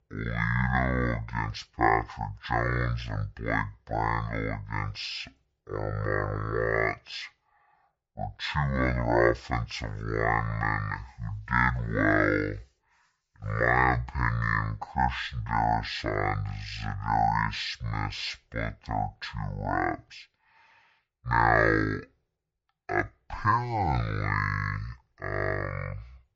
Oliuto against Patrick Jones and Blake Brandel against Armand Watts were two other offensive linemen who did well, in my opinion. Christian Daris and Zadarius Smith split their two reps. Now apparently um,